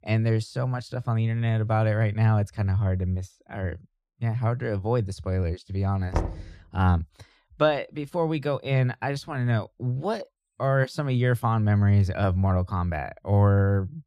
and there's so much stuff on the internet about it right now, it's kind of hard to miss our... Yeah, how to avoid the spoilers, to be honest. Um, but before we go in, I just want to know what are some of your fond memories of Mortal Kombat, or